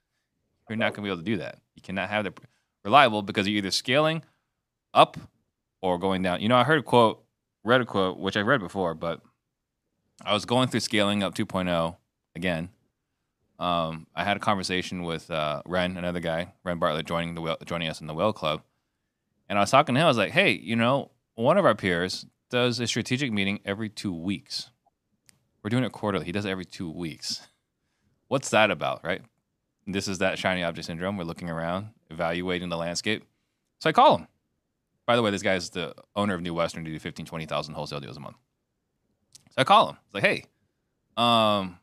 you're not going to be able to do that. You cannot have the pre- reliable because you're either scaling up or going down. You know, I heard a quote, read a quote, which I read before, but I was going through scaling up 2.0 again. Um, I had a conversation with uh, Ren, another guy, Ren Bartlett, joining, the, joining us in the Whale Club. And I was talking to him. I was like, hey, you know, one of our peers does a strategic meeting every two weeks. We're doing it quarterly. He does it every two weeks. What's that about, right? And this is that shiny object syndrome. We're looking around, evaluating the landscape. So I call him. By the way, this guy's the owner of New Western. He do 20,000 wholesale deals a month. So I call him. It's like, hey, um,